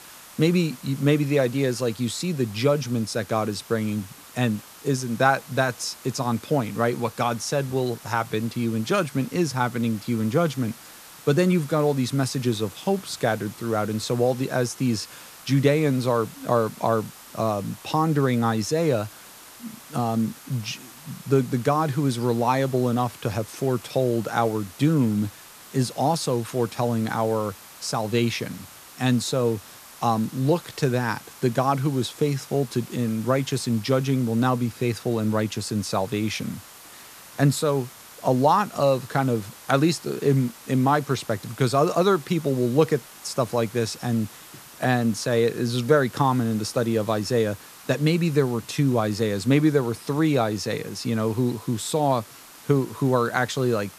maybe maybe the idea is like you see the judgments that god is bringing and isn't that that's it's on point right what god said will happen to you in judgment is happening to you in judgment but then you've got all these messages of hope scattered throughout and so all the, as these judeans are are are um, pondering isaiah um, the the God who is reliable enough to have foretold our doom, is also foretelling our salvation. And so, um, look to that. The God who was faithful to in righteous in judging will now be faithful and righteous in salvation. And so, a lot of kind of at least in in my perspective, because other people will look at stuff like this and and say it is very common in the study of Isaiah that maybe there were two Isaiahs maybe there were three Isaiahs you know who who saw who who are actually like